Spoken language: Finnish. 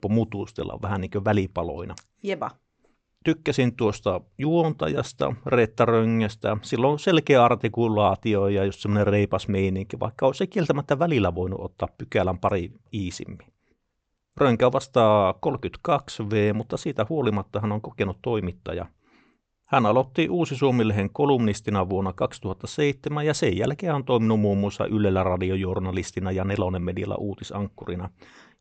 mutustella vähän niin kuin välipaloina. Jeba tykkäsin tuosta juontajasta, Reetta silloin Sillä on selkeä artikulaatio ja just semmoinen reipas meininki, vaikka olisi kieltämättä välillä voinut ottaa pykälän pari iisimmin. Rönkä vastaa 32 V, mutta siitä huolimatta hän on kokenut toimittaja. Hän aloitti Uusi Suomillehen kolumnistina vuonna 2007 ja sen jälkeen on toiminut muun muassa Ylellä radiojournalistina ja Nelonen medialla uutisankkurina.